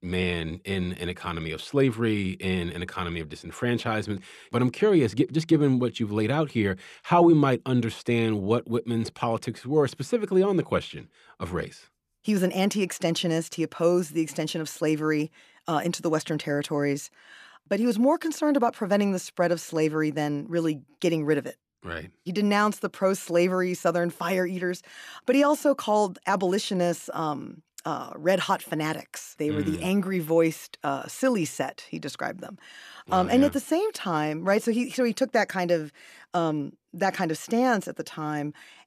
man in an economy of slavery, in an economy of disenfranchisement. But I'm curious, just given what you've laid out here, how we might understand what Whitman's politics were, specifically on the question of race. He was an anti-extensionist. He opposed the extension of slavery uh, into the Western territories. But he was more concerned about preventing the spread of slavery than really getting rid of it. Right. he denounced the pro-slavery Southern fire eaters, but he also called abolitionists um, uh, red hot fanatics. They mm. were the angry voiced, uh, silly set. He described them, um, oh, yeah. and at the same time, right. So he so he took that kind of um, that kind of stance at the time,